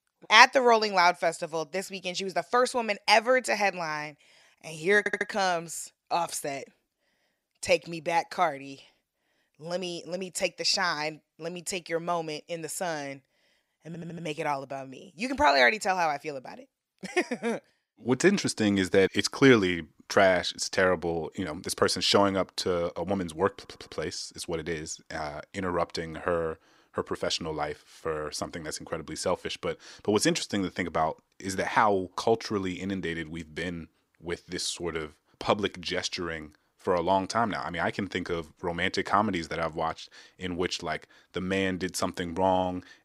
At the Rolling Loud Festival this weekend, she was the first woman ever to headline. And here comes Offset. Take me back, Cardi. Let me let me take the shine. Let me take your moment in the sun, and make it all about me. You can probably already tell how I feel about it. what's interesting is that it's clearly trash. It's terrible. You know, this person showing up to a woman's workplace is what it is. Uh, interrupting her her professional life for something that's incredibly selfish. But but what's interesting to think about is that how culturally inundated we've been with this sort of public gesturing a long time now. I mean, I can think of romantic comedies that I've watched in which like the man did something wrong.